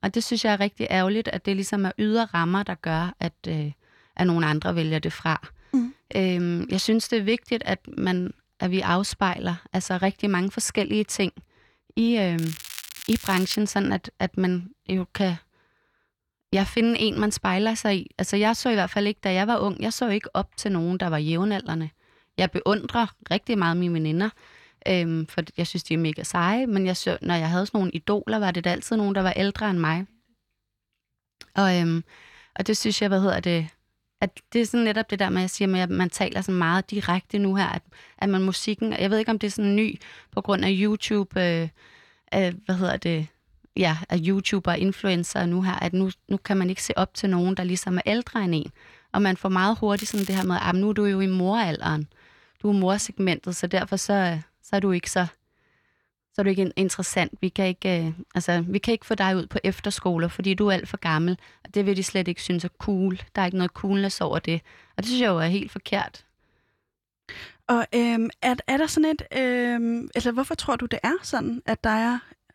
og det synes jeg er rigtig ærgerligt, at det ligesom er ydre rammer, der gør, at, øh, at nogen andre vælger det fra. Mm. Øhm, jeg synes, det er vigtigt, at, man, at vi afspejler altså, rigtig mange forskellige ting. I, øh, I branchen sådan, at, at man jo kan finde en, man spejler sig i. Altså jeg så i hvert fald ikke, da jeg var ung, jeg så ikke op til nogen, der var jævnaldrende. Jeg beundrer rigtig meget mine veninder, øh, for jeg synes, de er mega seje. Men jeg så, når jeg havde sådan nogle idoler, var det altid nogen, der var ældre end mig. Og, øh, og det synes jeg, hvad hedder det at det er sådan netop det der med at jeg siger, med, at man taler sådan meget direkte nu her, at, at man musikken, jeg ved ikke om det er sådan ny på grund af YouTube, øh, øh, hvad hedder det, ja, at YouTuber, influencer nu her, at nu, nu kan man ikke se op til nogen der ligesom er ældre end en, og man får meget hurtigt sådan det her med at nu er du er jo i moralderen, du er morsegmentet, så derfor så, så er du ikke så så er du ikke interessant. Vi kan ikke, øh, altså, vi kan ikke få dig ud på efterskoler, fordi du er alt for gammel, og det vil de slet ikke synes er cool. Der er ikke noget coolness over det, og det synes jeg jo er helt forkert. Og øh, er, er der sådan et. Øh, altså, hvorfor tror du, det er sådan, at der er